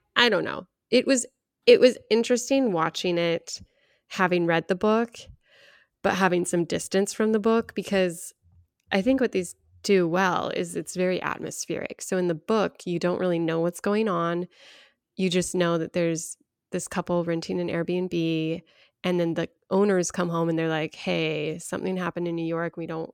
I don't know. It was it was interesting watching it, having read the book, but having some distance from the book because I think what these do well is it's very atmospheric. So in the book, you don't really know what's going on. You just know that there's this couple renting an Airbnb and then the owners come home and they're like, "Hey, something happened in New York. We don't